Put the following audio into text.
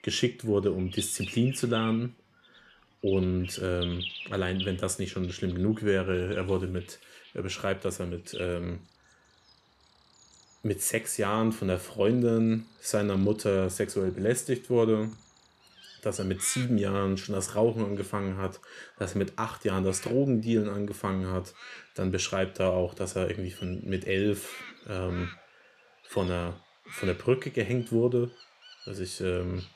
geschickt wurde, um Disziplin zu lernen. Und ähm, allein, wenn das nicht schon schlimm genug wäre, er wurde mit, er beschreibt, dass er mit ähm, mit sechs Jahren von der Freundin seiner Mutter sexuell belästigt wurde, dass er mit sieben Jahren schon das Rauchen angefangen hat, dass er mit acht Jahren das Drogendealen angefangen hat. Dann beschreibt er auch, dass er irgendwie von mit elf ähm, von der von der Brücke gehängt wurde. Also ich, ähm,